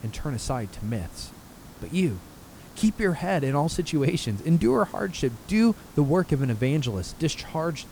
and turn aside to myths. But you, keep your head in all situations, endure hardship, do the work of an evangelist, discharge